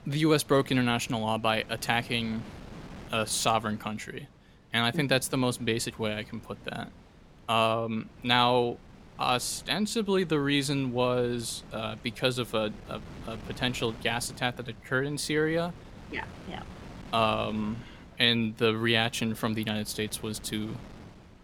the U.S. broke international law by attacking a sovereign country, and I think that's the most basic way I can put that. Um, now, ostensibly, the reason was uh, because of a, a, a potential gas attack that occurred in Syria. Yeah, yeah. Um, and the reaction from the United States was to